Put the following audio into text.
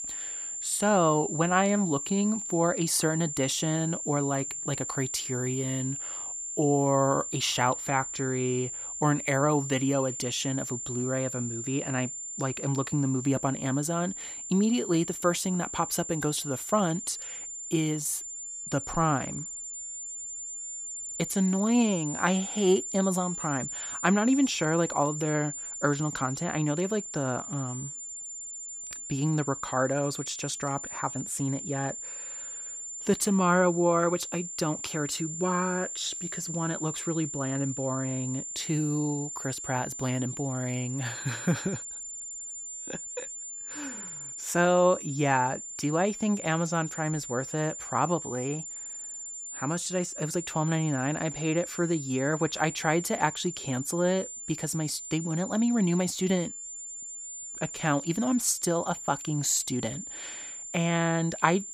So when I am looking for a certain edition or like like a criterion or a shout factory or an arrow video edition of a Blu-ray of a movie and I like am looking the movie up on Amazon, immediately the first thing that pops up and goes to the front is the prime. It's annoying. I hate Amazon Prime. I'm not even sure, like, all of their original content. I know they have, like, the um, Being the Ricardos, which just dropped. Haven't seen it yet. The Tomorrow War, which I don't care to watch because one, it looks really bland and boring. Two, Chris Pratt is bland and boring. so, yeah. Do I think Amazon Prime is worth it? Probably. How much did I, it was like $12.99. I paid it for the year, which I tried to actually cancel it because my, they wouldn't let me renew my student account, even though I'm still a fucking student. And I,